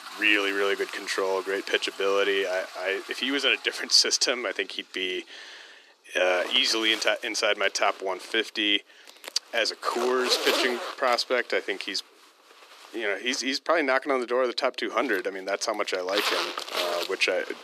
really, really good control, great pitchability. I, I, if he was in a different system, I think he'd be uh easily inside my top 150 as a coors pitching prospect i think he's you know he's he's probably knocking on the door of the top 200 i mean that's how much i like him uh which i